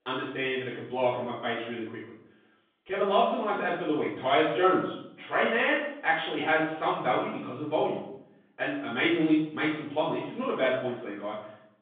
understanding that it could blow up in my face really quickly. Kevin Love's a nice ad for the week. Tyus Jones. Trey Mann actually has some value because of volume. And amazingly, Mason Plumley, who's not a bad points league guy,